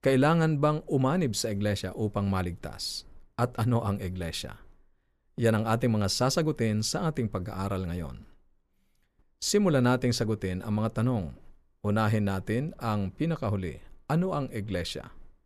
Kailangan bang umanib sa iglesia upang maligtas? At ano ang iglesia? Yan ang ating mga sasagutin sa ating pag-aaral ngayon. Simula nating sagutin ang mga tanong. Unahin natin ang pinakahuli. Ano ang iglesia?